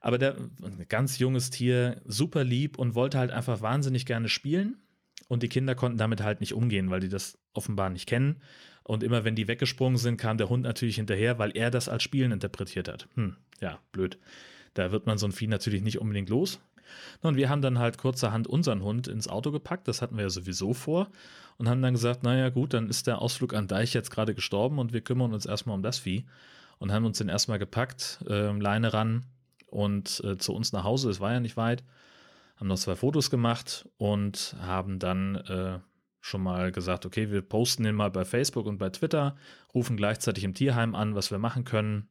aber der, ein ganz junges Tier, super lieb und wollte halt einfach wahnsinnig gerne spielen und die Kinder konnten damit halt nicht umgehen, weil die das offenbar nicht kennen und immer wenn die weggesprungen sind, kam der Hund natürlich hinterher, weil er das als Spielen interpretiert hat. Hm, ja, blöd. Da wird man so ein Vieh natürlich nicht unbedingt los. Und wir haben dann halt kurzerhand unseren Hund ins Auto gepackt, das hatten wir ja sowieso vor und haben dann gesagt, naja gut, dann ist der Ausflug an Deich jetzt gerade gestorben und wir kümmern uns erstmal um das Vieh und haben uns den erstmal gepackt, äh, Leine ran und äh, zu uns nach Hause, es war ja nicht weit, haben noch zwei Fotos gemacht und haben dann äh, schon mal gesagt, okay, wir posten ihn mal bei Facebook und bei Twitter, rufen gleichzeitig im Tierheim an, was wir machen können